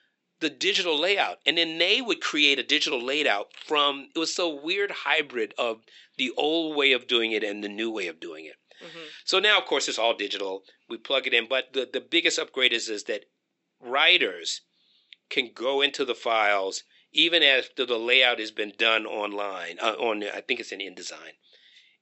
the digital layout, and then they would create a digital laid out from. It was so weird, hybrid of the old way of doing it and the new way of doing it. Mm-hmm. So now, of course, it's all digital. We plug it in, but the the biggest upgrade is is that writers can go into the files even as the layout has been done online on I think it's in InDesign